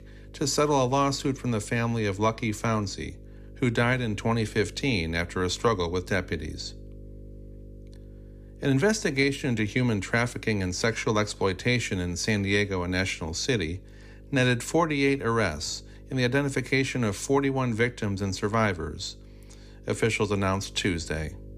to settle a lawsuit from the family of Lucky Founsie. Who died in 2015 after a struggle with deputies? An investigation into human trafficking and sexual exploitation in San Diego and National City netted 48 arrests and the identification of 41 victims and survivors. Officials announced Tuesday